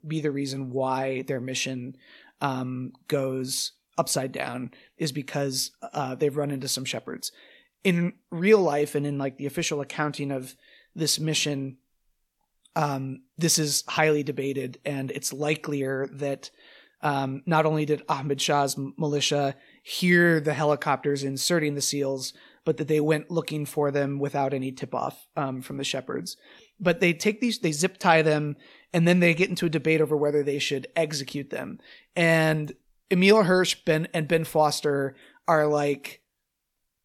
be the reason why their mission um, goes upside down is because uh, they've run into some shepherds in real life and in like the official accounting of this mission um this is highly debated and it's likelier that um, not only did Ahmed Shah's militia hear the helicopters inserting the seals, but that they went looking for them without any tip-off um, from the shepherds. But they take these they zip tie them and then they get into a debate over whether they should execute them. And Emil Hirsch, Ben, and Ben Foster are like